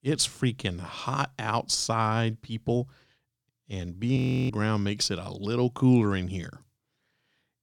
It's freaking hot outside, people, and being underground makes it a little cooler in here